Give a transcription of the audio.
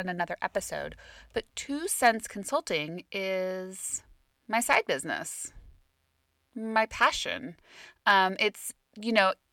in another episode. But 2 cents consulting is my side business. My passion. Um, it's you know